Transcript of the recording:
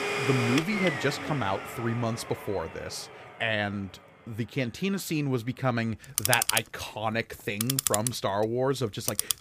the movie had just come out three months before this, and the Cantina scene was becoming that iconic thing from Star Wars of just like,